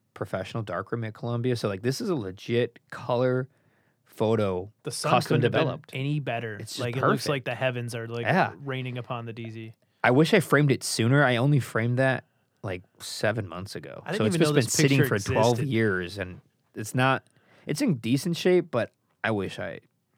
professional darkroom at Columbia. So like, this is a legit color photo the sun custom couldn't developed. developed any better It's just like perfect. it looks like the heavens are like yeah. raining upon the DZ. I wish I framed it sooner I only framed that like 7 months ago I didn't so even it's know just know been picture sitting existed. for 12 years and it's not it's in decent shape but I wish I